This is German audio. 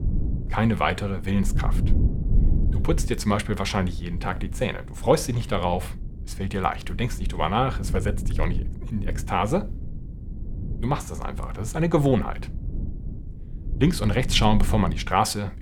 keine weitere Willenskraft. Du putzt dir zum Beispiel wahrscheinlich jeden Tag die Zähne. Du freust dich nicht darauf, es fällt dir leicht. Du denkst nicht drüber nach, es versetzt dich auch nicht in Ekstase. Du machst das einfach. Das ist eine Gewohnheit. Links und rechts schauen, bevor man die Straße